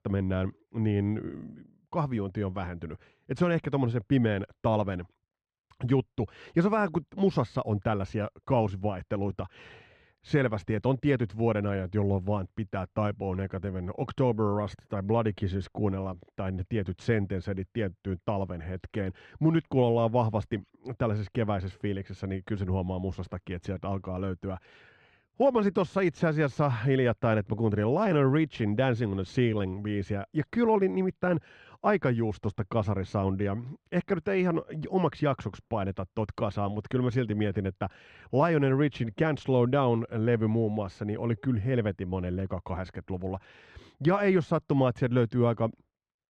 mennään, niin kahviointi on vähentynyt. Et se on ehkä tuommoisen pimeän talven juttu. Ja se on vähän kuin musassa on tällaisia kausivaihteluita selvästi, että on tietyt vuodenajat, jolloin vaan pitää taipua negatiivinen October Rust tai Bloody Kisses kuunnella tai ne tietyt sentensä, eli tiettyyn talven hetkeen. Mun nyt kun ollaan vahvasti tällaisessa keväisessä fiiliksessä, niin kysyn huomaa mustastakin, että sieltä alkaa löytyä Huomasin tuossa itse asiassa hiljattain, että mä kuuntelin Lionel Richin Dancing on the Ceiling-biisiä, ja kyllä oli nimittäin aika juustosta tuosta kasarisoundia. Ehkä nyt ei ihan omaksi jaksoksi paineta tuot kasaan, mutta kyllä mä silti mietin, että Lionel Richin Can't Slow Down-levy muun muassa, niin oli kyllä helvetin monelle joka 80-luvulla. Ja ei ole sattumaa, että sieltä löytyy aika